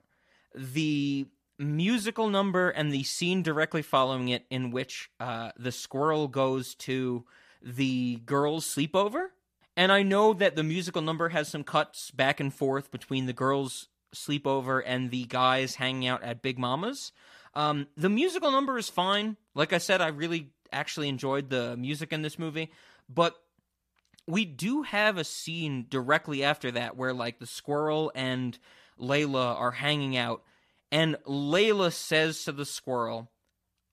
the musical number and the scene directly following it in which uh the squirrel goes to the girls sleepover. And I know that the musical number has some cuts back and forth between the girls Sleepover and the guys hanging out at Big Mama's. Um, the musical number is fine. Like I said, I really actually enjoyed the music in this movie, but we do have a scene directly after that where like the squirrel and Layla are hanging out, and Layla says to the squirrel,